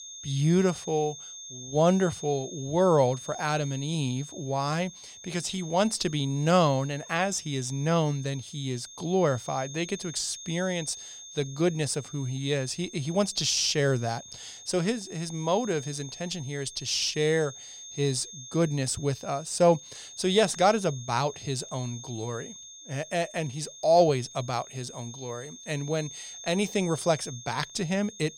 beautiful wonderful world for adam and eve why because he wants to be known and as he is known then he is glorified they get to experience the goodness of who he is he, he wants to share that so his his motive his intention here is to share his goodness with us. So so yes, God is about his own glory, and, and he's always about his own glory. And when anything reflects back to him, it